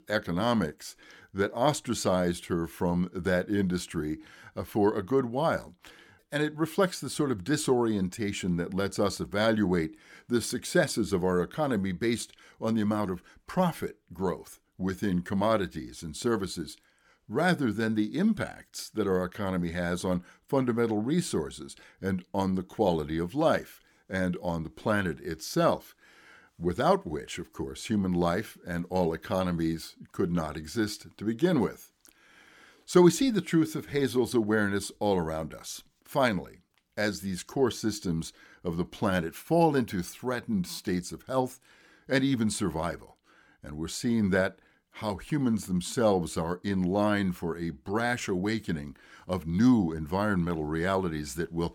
economics that ostracized her from that industry for a good while. And it reflects the sort of disorientation that lets us evaluate the successes of our economy based on the amount of profit growth within commodities and services, rather than the impacts that our economy has on fundamental resources and on the quality of life and on the planet itself. Without which, of course, human life and all economies could not exist to begin with. So we see the truth of Hazel's awareness all around us. Finally, as these core systems of the planet fall into threatened states of health and even survival, and we're seeing that how humans themselves are in line for a brash awakening of new environmental realities that will